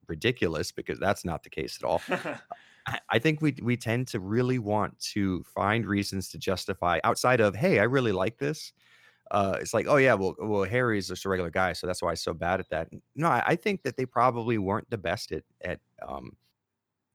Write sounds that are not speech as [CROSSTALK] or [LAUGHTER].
ridiculous because that's not the case at all. [LAUGHS] I, I think we we tend to really want to find reasons to justify outside of, "Hey, I really like this." Uh, it's like, oh, yeah, well, well, Harry's just a regular guy. So that's why he's so bad at that. No, I, I think that they probably weren't the best at at um,